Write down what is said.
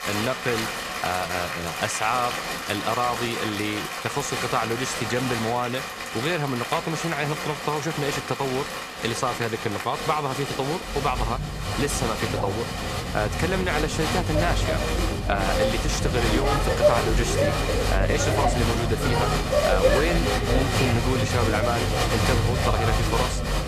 النقل، اسعار الاراضي اللي تخص القطاع اللوجستي جنب الموانئ وغيرها من النقاط ومشينا عليها نقطه نقطه وشفنا ايش التطور اللي صار في هذه النقاط، بعضها في تطور وبعضها لسه ما في تطور. تكلمنا على الشركات الناشئه اللي تشتغل اليوم في القطاع اللوجستي، ايش الفرص اللي موجوده فيها؟ وين ممكن نقول لشباب الاعمال انتبهوا ترى هنا في فرص